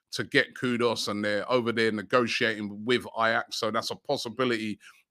to get Kudos, and they're over there negotiating with Ajax. So that's a possibility